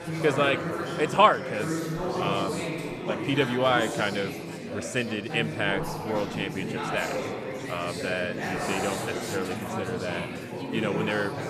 like yeah. it's hard because um, like PWI kind of rescinded Impact's world championship status um, that you, they don't necessarily consider that. You know, when they're.